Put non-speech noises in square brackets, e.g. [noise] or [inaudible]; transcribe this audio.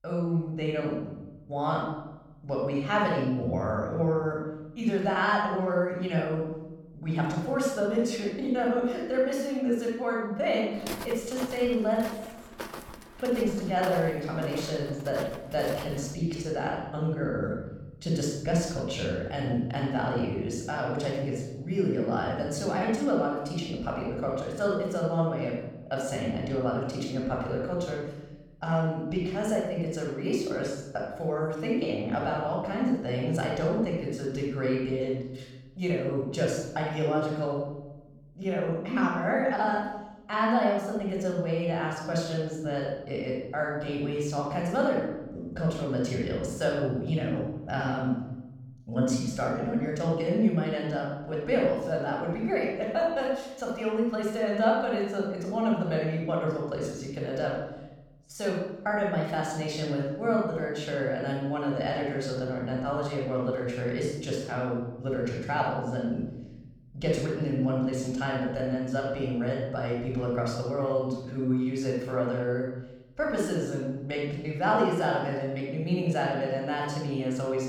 oh they don't want. What we have anymore, or either that, or you know, we have to force them into you know they're missing this important thing. It's to say let's put things together in combinations that that can speak to that hunger to discuss culture and and values, uh, which I think is really alive. And so I do a lot of teaching of popular culture. So it's a long way of, of saying I do a lot of teaching of popular culture. Um, because I think it's a resource for thinking about all kinds of things. I don't think it's a degraded, you know, just ideological, you know, hammer. Uh, and I also think it's a way to ask questions that it, it are gateways to all kinds of other cultural materials. So, you know, um, once you've started on your Tolkien, you might end up with Beowulf, and that would be great. [laughs] it's not the only place to end up, but it's a, it's one of the many wonderful places you can end up. So, part of my fascination with world literature, and I'm one of the editors of the Norton Anthology of World Literature, is just how literature travels and gets written in one place in time, but then ends up being read by people across the world who use it for other purposes and make new values out of it and make new meanings out of it. And that, to me, has always